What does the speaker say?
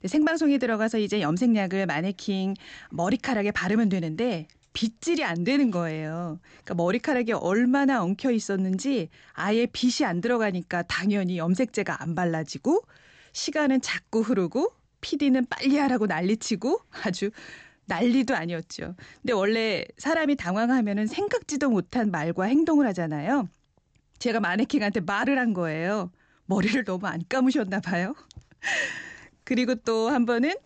생방송에 들어가서 이제 염색약을 마네킹 머리카락에 바르면 되는데 빗질이 안 되는 거예요. 그러니까 머리카락이 얼마나 엉켜 있었는지 아예 빗이 안 들어가니까 당연히 염색제가 안 발라지고 시간은 자꾸 흐르고 PD는 빨리 하라고 난리치고 아주 난리도 아니었죠. 근데 원래 사람이 당황하면은 생각지도 못한 말과 행동을 하잖아요. 제가 마네킹한테 말을 한 거예요. 머리를 너무 안 감으셨나 봐요. 그리고 또 한번은